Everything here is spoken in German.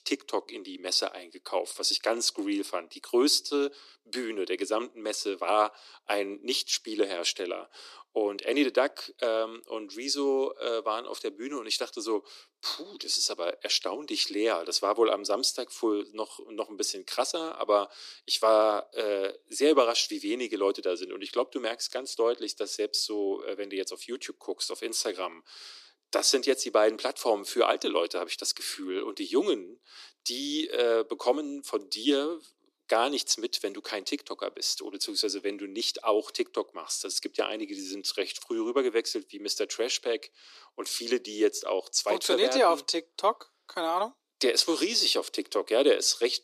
TikTok in die Messe eingekauft, was ich ganz grill fand. Die größte Bühne der gesamten Messe war ein Nicht-Spielehersteller. Und Annie the Duck äh, und Riso äh, waren auf der Bühne und ich dachte so, puh, das ist aber erstaunlich leer. Das war wohl am Samstag wohl noch noch ein bisschen krasser, aber ich war äh, sehr überrascht, wie wenige Leute da sind. Und ich glaube, du merkst ganz deutlich, dass selbst so, äh, wenn du jetzt auf YouTube guckst, auf Instagram, das sind jetzt die beiden Plattformen für alte Leute, habe ich das Gefühl. Und die Jungen, die äh, bekommen von dir gar nichts mit, wenn du kein TikToker bist oder beziehungsweise wenn du nicht auch TikTok machst. Also es gibt ja einige, die sind recht früh rübergewechselt, wie Mr. Trashpack und viele, die jetzt auch funktioniert der auf TikTok. Keine Ahnung. Der ist wohl riesig auf TikTok. Ja, der ist